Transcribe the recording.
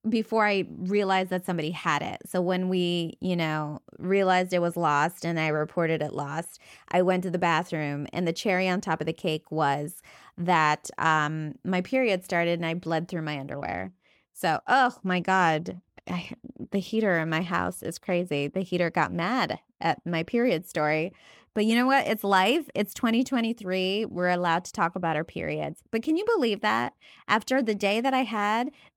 before I realized that somebody had it. So when we, you know, realized it was lost and I reported it lost, I went to the bathroom and the cherry on top of the cake was that um, my period started and I bled through my underwear. So oh, my God. I, the heater in my house is crazy. The heater got mad at my period story. But you know what? It's life. It's 2023. We're allowed to talk about our periods. But can you believe that after the day that I had,